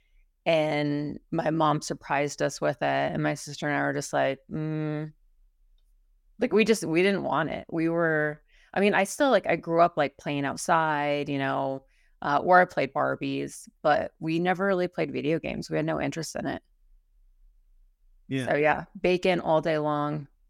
And my mom surprised us with it. And my sister and I were just like, mm. like, we just, we didn't want it. We were, I mean, I still like, I grew up like playing outside, you know, where uh, I played Barbies, but we never really played video games. We had no interest in it. Yeah. So, yeah, bacon all day long.